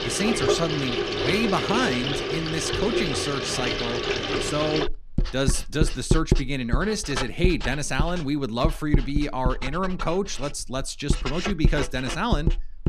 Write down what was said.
the saints are suddenly way behind in this coaching search cycle so does does the search begin in earnest is it hey dennis allen we would love for you to be our interim coach let's let's just promote you because dennis allen